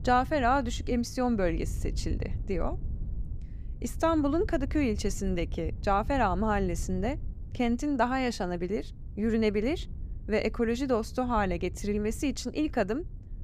Cafera düşük emisyon bölgesi seçildi diyor. İstanbul'un Kadıköy ilçesindeki Cafera mahallesinde kentin daha yaşanabilir, yürünebilir ve ekoloji dostu hale getirilmesi için ilk adım